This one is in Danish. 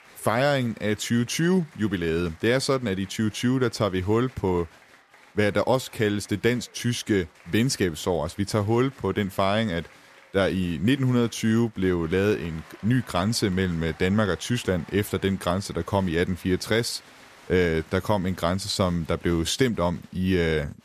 fejringen af 2020-jubilæet. Det er sådan, at i 2020, der tager vi hul på, hvad der også kaldes det dansk-tyske venskabsår. Altså, vi tager hul på den fejring, at der i 1920 blev lavet en ny grænse mellem Danmark og Tyskland efter den grænse, der kom i 1864. Uh, der kom en grænse, som der blev stemt om i,